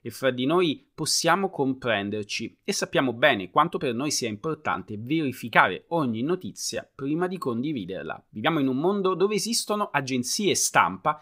e fra di noi possiamo comprenderci e sappiamo bene quanto per noi sia importante verificare ogni notizia prima di condividerla. Viviamo in un mondo dove esistono agenzie stampa